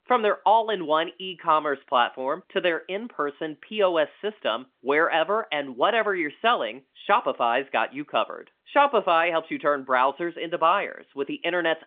from their all in one e commerce platform to their in person POS system, wherever and whatever you're selling, Shopify's got you covered. Shopify helps you turn browsers into buyers with the internet's